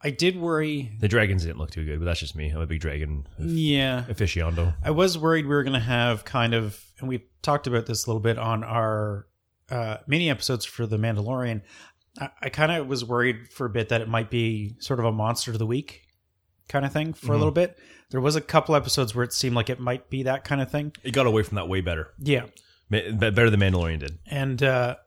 i did worry the dragons didn't look too good but that's just me i'm a big dragon of yeah aficionado. i was worried we were gonna have kind of and we talked about this a little bit on our uh mini episodes for the mandalorian i, I kind of was worried for a bit that it might be sort of a monster of the week kind of thing for mm-hmm. a little bit there was a couple episodes where it seemed like it might be that kind of thing it got away from that way better yeah Ma- better than mandalorian did and uh